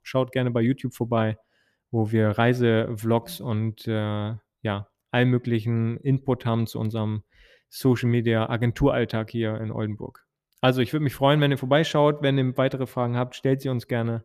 schaut gerne bei YouTube vorbei, wo wir Reisevlogs und äh, ja, allmöglichen möglichen Input haben zu unserem Social Media Agenturalltag hier in Oldenburg. Also, ich würde mich freuen, wenn ihr vorbeischaut. Wenn ihr weitere Fragen habt, stellt sie uns gerne.